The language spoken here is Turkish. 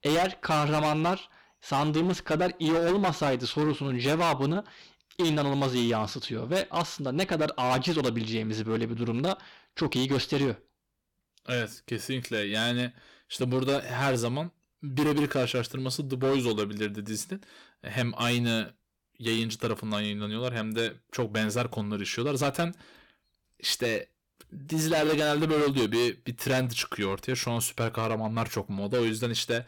eğer kahramanlar sandığımız kadar iyi olmasaydı sorusunun cevabını inanılmaz iyi yansıtıyor. Ve aslında ne kadar aciz olabileceğimizi böyle bir durumda çok iyi gösteriyor. Evet kesinlikle yani işte burada her zaman birebir karşılaştırması The Boys olabilirdi dizinin. Hem aynı yayıncı tarafından yayınlanıyorlar hem de çok benzer konular işliyorlar. Zaten işte dizilerde genelde böyle oluyor. Bir, bir trend çıkıyor ortaya. Şu an süper kahramanlar çok moda. O yüzden işte